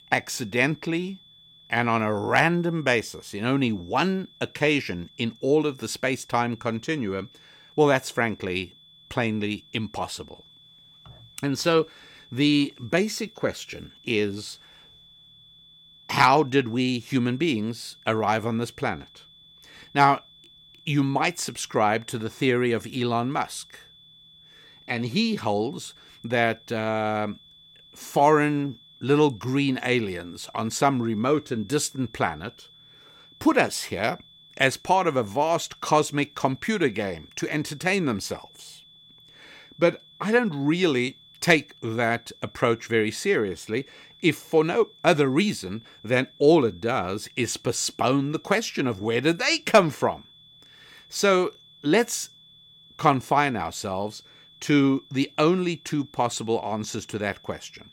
accidentally, and on a random basis, in only one occasion in all of the space time continuum, well, that's frankly, plainly impossible. And so the basic question is how did we human beings arrive on this planet? Now, you might subscribe to the theory of Elon Musk, and he holds that uh, foreign little green aliens on some remote and distant planet put us here as part of a vast cosmic computer game to entertain themselves but i don't really take that approach very seriously if for no other reason than all it does is postpone the question of where did they come from so let's confine ourselves to the only two possible answers to that question